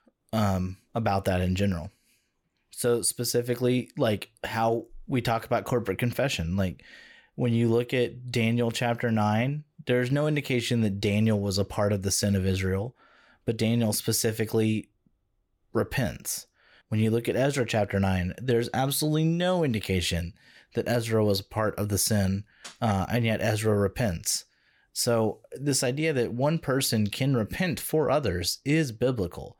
um, about that in general. So, specifically, like how we talk about corporate confession. Like, when you look at Daniel chapter nine, there's no indication that Daniel was a part of the sin of Israel, but Daniel specifically repents. When you look at Ezra chapter nine, there's absolutely no indication that Ezra was a part of the sin, uh, and yet Ezra repents. So this idea that one person can repent for others is biblical.